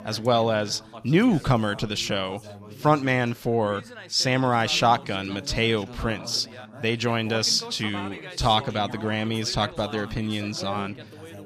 as well as newcomer to the show frontman for Samurai Shotgun Matteo Prince they joined us to talk about the Grammys talk about their opinions on